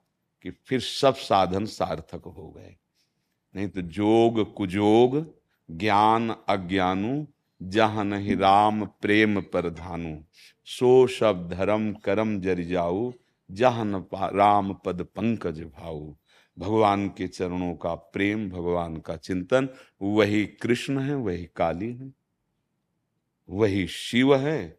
कि फिर सब साधन सार्थक हो गए नहीं तो योग कुजोग ज्ञान अज्ञानु जहा नहीं राम प्रेम प्रधानु सो सब धर्म करम जरिजाऊ जाऊ न राम पद पंकज भाऊ भगवान के चरणों का प्रेम भगवान का चिंतन वही कृष्ण है वही काली है वही शिव है